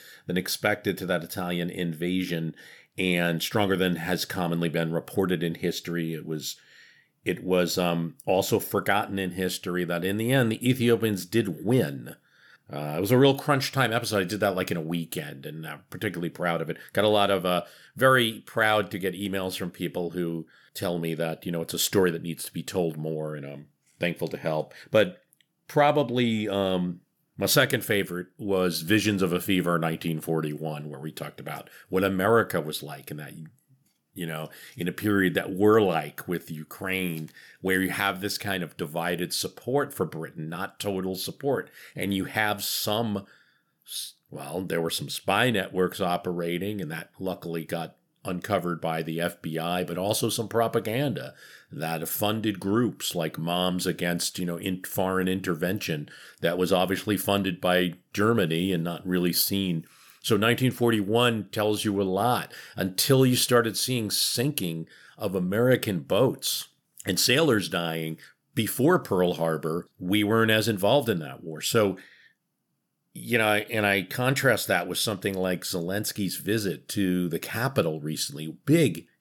than expected to that Italian invasion and stronger than has commonly been reported in history it was it was um, also forgotten in history that in the end the ethiopians did win uh, it was a real crunch time episode i did that like in a weekend and i'm particularly proud of it got a lot of uh, very proud to get emails from people who tell me that you know it's a story that needs to be told more and i'm thankful to help but probably um, my second favorite was Visions of a Fever, nineteen forty-one, where we talked about what America was like, and that you know, in a period that we're like with Ukraine, where you have this kind of divided support for Britain, not total support, and you have some. Well, there were some spy networks operating, and that luckily got. Uncovered by the FBI, but also some propaganda that funded groups like Moms Against, you know, foreign intervention. That was obviously funded by Germany and not really seen. So 1941 tells you a lot. Until you started seeing sinking of American boats and sailors dying before Pearl Harbor, we weren't as involved in that war. So. You know, and I contrast that with something like Zelensky's visit to the Capitol recently. Big,